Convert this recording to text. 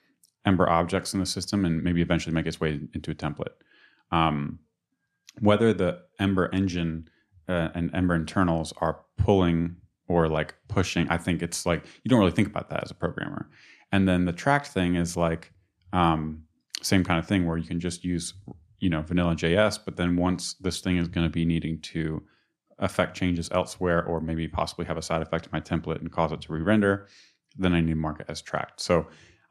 ember objects in the system and maybe eventually make its way into a template um, whether the ember engine uh, and ember internals are pulling or like pushing i think it's like you don't really think about that as a programmer and then the tracked thing is like um, same kind of thing where you can just use you know vanilla JS, but then once this thing is going to be needing to affect changes elsewhere, or maybe possibly have a side effect in my template and cause it to re-render, then I need to mark it as tracked. So